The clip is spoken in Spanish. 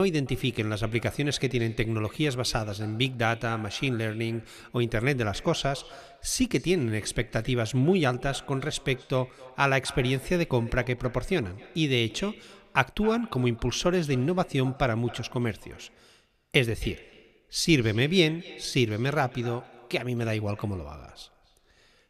identifiquen las aplicaciones que tienen tecnologías basadas en Big Data, Machine Learning o Internet de las Cosas, sí que tienen expectativas muy altas con respecto a la experiencia de compra que proporcionan y de hecho actúan como impulsores de innovación para muchos comercios. Es decir, sírveme bien, sírveme rápido, que a mí me da igual cómo lo hagas.